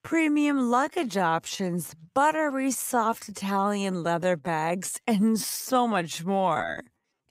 premium luggage options, buttery soft Italian leather bags, and so much more.